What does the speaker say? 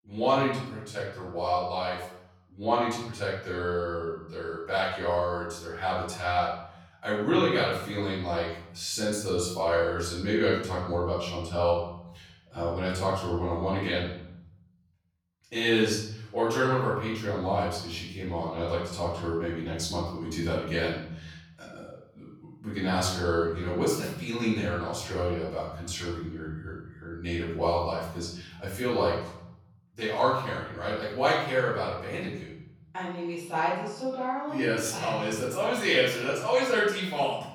wanting to protect their wildlife wanting to protect their their backyards their habitat i really got a feeling like since those fires and maybe i can talk more about chantel uh, when i talk to her one-on-one again is or during one of our patreon lives because she came on i'd like to talk to her maybe next month when we do that again uh, we can ask her you know what's the feeling there in australia about conserving your your, your native wildlife because i feel like they are caring right like why care about a bandicoot i mean besides it's so darling yes always that's always the answer that's always our default